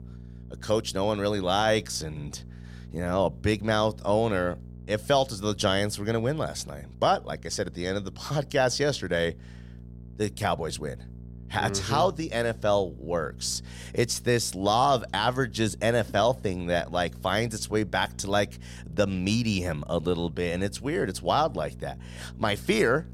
a coach no one really likes and you know a big mouth owner it felt as though the giants were going to win last night but like i said at the end of the podcast yesterday the cowboys win that's mm-hmm. how the nfl works it's this law of averages nfl thing that like finds its way back to like the medium a little bit and it's weird it's wild like that my fear